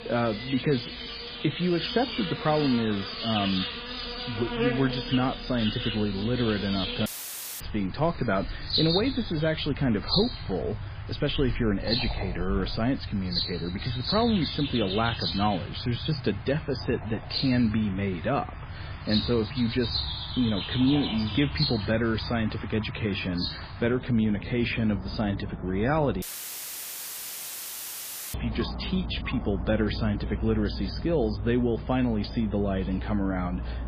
because if you accept that the problem is um, we're just not scientifically literate enough to what's being talked about in a way this is actually kind of hopeful especially if you're an educator or a science communicator because the problem is simply a lack of knowledge there's just a deficit that can be made up and so if you just you know, community. You give people better scientific education, better communication of the scientific reality. if you just teach people better scientific literacy skills, they will finally see the light and come around